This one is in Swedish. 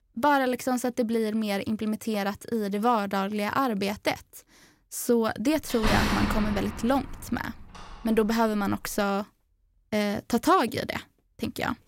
Bara liksom så att det blir mer implementerat i det vardagliga arbetet. Så det tror jag att man kommer väldigt långt med. Men då behöver man också ta tag i det tänker jag.